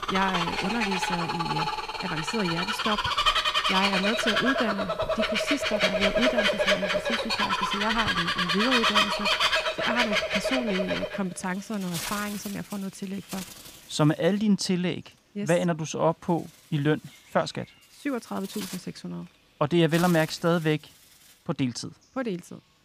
Jeg øh, underviser i øh, Avanceret Hjertestop. Jeg er med til at uddanne de kursister, der er ved at uddanne sig som sygeplejerske så jeg har en, en videreuddannelse. Så jeg har nogle personlige kompetencer og noget erfaring, som jeg får noget tillæg for. Så med alle dine tillæg, yes. hvad ender du så op på i løn før skat? 37.600. Og det er jeg vel at mærke stadigvæk på deltid? På deltid.